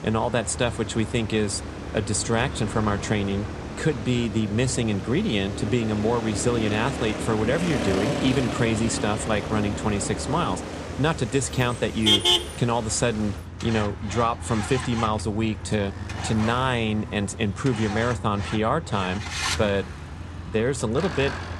and all that stuff which we think is a distraction from our training could be the missing ingredient to being a more resilient athlete for whatever you're doing even crazy stuff like running 26 miles not to discount that you can all of a sudden you know drop from 50 miles a week to to nine and improve your marathon pr time but there's a little bit